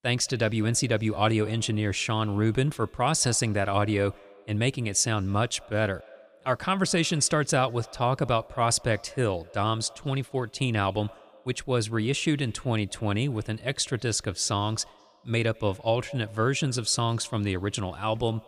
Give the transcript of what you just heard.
Thanks to WNCW audio engineer Sean Rubin for processing that audio and making it sound much better. Our conversation starts out with talk about Prospect Hill, Dom's 2014 album, which was reissued in 2020 with an extra disc of songs made up of alternate versions of songs from the original album,